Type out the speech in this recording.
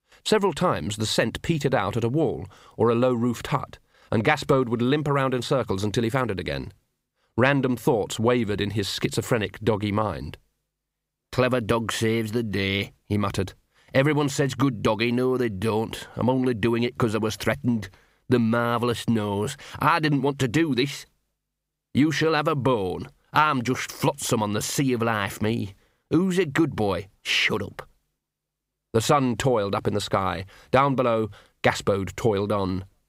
Several times the scent petered out at a wall or a low-roofed hut, and Gaspode would limp around in circles until he found it again. Random thoughts wavered in his schizophrenic doggy mind. Clever dog saves the day, he muttered. Everyone says good doggy. No, they don't. I'm only doing it because I was threatened the marvellous nose. I didn't want to do this. You shall have a bone. I'm just flotsam on the sea of life, me. Who's a good boy? Shut up. The sun toiled up in the sky. Down below, Gaspode toiled on.